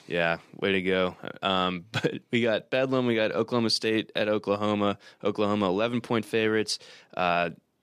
Yeah, way to go. Um, but we got Bedlam, we got Oklahoma State at Oklahoma. Oklahoma 11 point favorites. Uh,